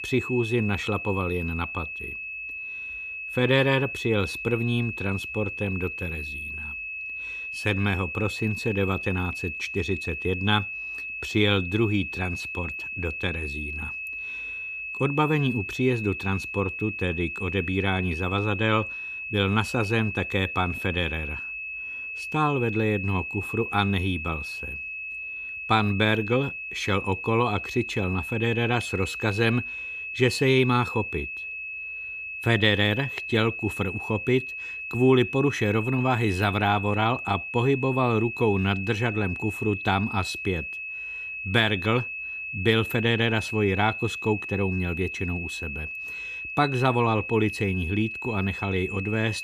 Při chůzi našlapoval jen na paty. Federer přijel s prvním transportem do Terezína. 7. prosince 1941 přijel druhý transport do Terezína. K odbavení u příjezdu transportu, tedy k odebírání zavazadel, byl nasazen také pan Federer. Stál vedle jednoho kufru a nehýbal se. Pan Bergl šel okolo a křičel na Federera s rozkazem, že se jej má chopit. Federer chtěl kufr uchopit, kvůli poruše rovnováhy zavrávoral a pohyboval rukou nad držadlem kufru tam a zpět. Bergl byl Federera svoji rákoskou, kterou měl většinou u sebe. Pak zavolal policejní hlídku a nechal jej